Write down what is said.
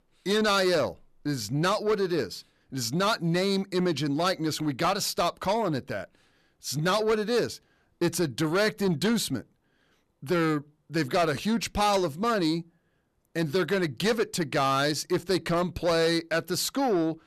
NIL. It is not what it is. It is not name, image, and likeness. We gotta stop calling it that. It's not what it is. It's a direct inducement. They're they've got a huge pile of money and they're gonna give it to guys if they come play at the school.